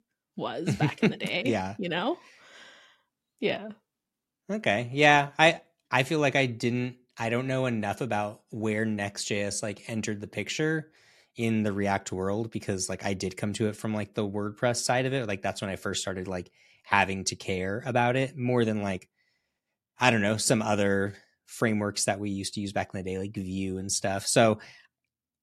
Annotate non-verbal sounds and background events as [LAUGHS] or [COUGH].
was back in the day. [LAUGHS] yeah. You know? Yeah. Okay. Yeah. I, I feel like I didn't I don't know enough about where Next.js like entered the picture in the React world because like I did come to it from like the WordPress side of it. Like that's when I first started like having to care about it more than like I don't know, some other frameworks that we used to use back in the day, like Vue and stuff. So